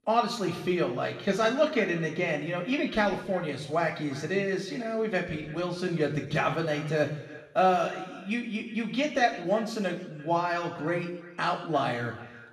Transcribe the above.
honestly feel like, because I look at it and again, you know, even California is wacky as it is. You know, we've had Pete Wilson, you had the governor. To, uh, you, you, you get that once in a while great outlier